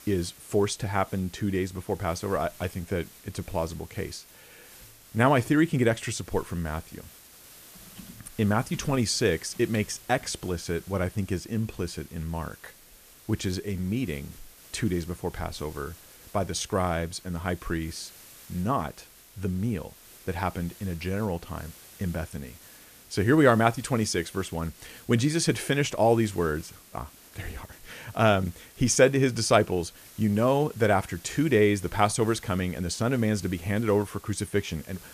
is forced to happen two days before Passover, I, I think that it's a plausible case. Now, my theory can get extra support from Matthew. In Matthew 26, it makes explicit what I think is implicit in Mark, which is a meeting two days before Passover by the scribes and the high priests, not the meal that happened in a general time in Bethany. So here we are, Matthew twenty-six, verse one. When Jesus had finished all these words, ah, there you are. Um, he said to his disciples, "You know that after two days the Passover is coming, and the Son of Man is to be handed over for crucifixion." And